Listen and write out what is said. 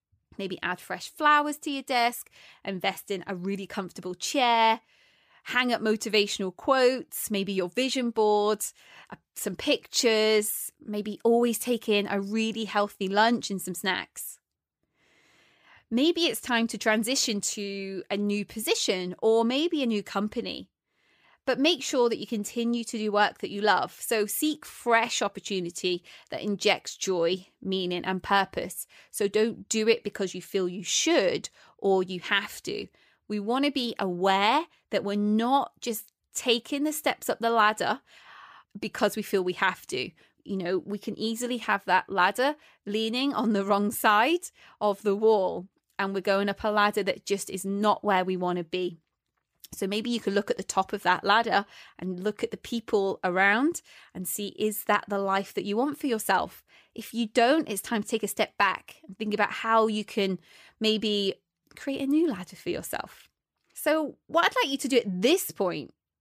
Maybe add fresh flowers to your desk, invest in a really comfortable chair, hang up motivational quotes, maybe your vision boards, some pictures, maybe always take in a really healthy lunch and some snacks. Maybe it's time to transition to a new position or maybe a new company. But make sure that you continue to do work that you love. So seek fresh opportunity that injects joy, meaning, and purpose. So don't do it because you feel you should or you have to. We want to be aware that we're not just taking the steps up the ladder because we feel we have to. You know, we can easily have that ladder leaning on the wrong side of the wall and we're going up a ladder that just is not where we want to be. So maybe you could look at the top of that ladder and look at the people around and see is that the life that you want for yourself? If you don't, it's time to take a step back and think about how you can maybe create a new ladder for yourself. So what I'd like you to do at this point,